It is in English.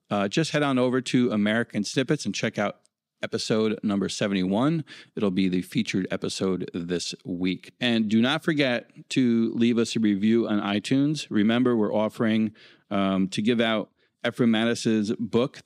uh, just head on over to American Snippets and check out episode number 71. It'll be the featured episode this week. And do not forget to leave us a review on iTunes. Remember, we're offering um, to give out ephraim mattis's book